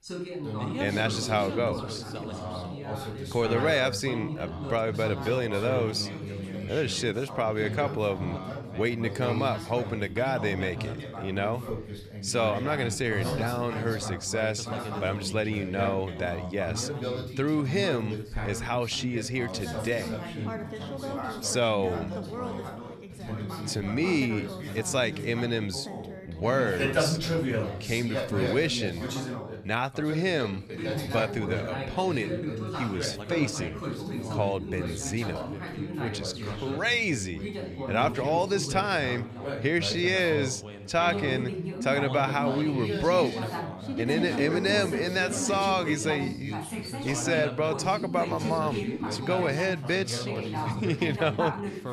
and that's just how it goes. Corlarey, I've seen probably about a billion of those. There's, shit. there's probably a couple of them waiting to come up, hoping to God they make it, you know? So I'm not going to sit here and down her success, but I'm just letting you know that, yes, through him is how she is here today. So to me, it's like Eminem's words came to fruition not through him, but through the opponent he was facing called Benzino. Which is crazy that after all this time here she is talking talking about how we were broke and in the, Eminem in that song he say he, he said bro talk about my mom to go ahead bitch you know